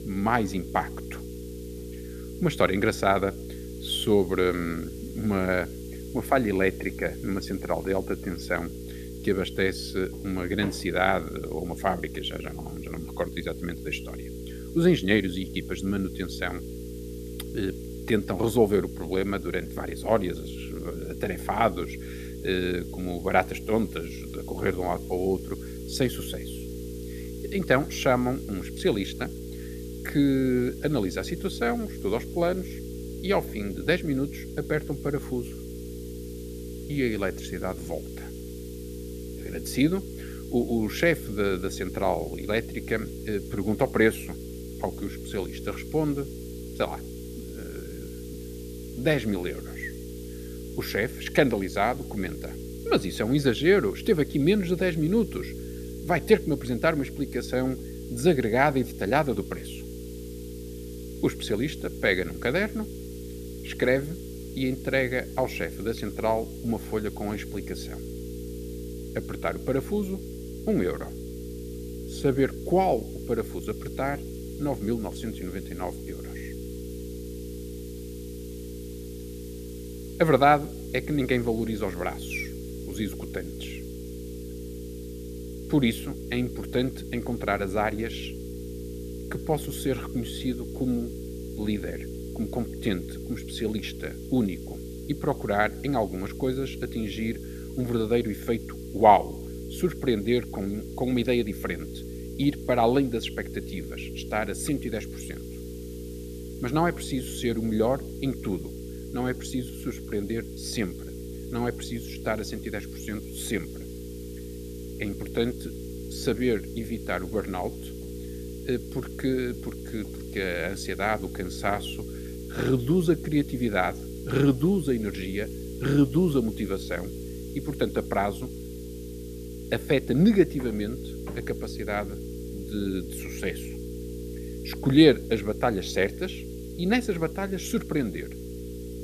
mais impacto. Uma história engraçada sobre uma, uma falha elétrica numa central de alta tensão que abastece uma grande cidade ou uma fábrica, já, já, não, já não me recordo exatamente da história. Os engenheiros e equipas de manutenção uh, Tentam resolver o problema durante várias horas, atarefados, como baratas tontas, a correr de um lado para o outro, sem sucesso. Então chamam um especialista que analisa a situação, estuda os planos e, ao fim de 10 minutos, aperta um parafuso e a eletricidade volta. Agradecido, o, o chefe da, da central elétrica pergunta o preço, ao que o especialista responde, sei lá. 10 mil euros. O chefe, escandalizado, comenta: Mas isso é um exagero. Esteve aqui menos de 10 minutos. Vai ter que me apresentar uma explicação desagregada e detalhada do preço. O especialista pega num caderno, escreve e entrega ao chefe da central uma folha com a explicação: Apertar o parafuso, 1 euro. Saber qual o parafuso apertar, 9.999 euros. A verdade é que ninguém valoriza os braços, os executantes. Por isso é importante encontrar as áreas que posso ser reconhecido como líder, como competente, como especialista, único e procurar, em algumas coisas, atingir um verdadeiro efeito uau surpreender com, com uma ideia diferente, ir para além das expectativas, estar a 110%. Mas não é preciso ser o melhor em tudo. Não é preciso surpreender sempre. Não é preciso estar a 110% sempre. É importante saber evitar o burnout, porque porque porque a ansiedade, o cansaço reduz a criatividade, reduz a energia, reduz a motivação e, portanto, a prazo afeta negativamente a capacidade de, de sucesso. Escolher as batalhas certas e nessas batalhas surpreender.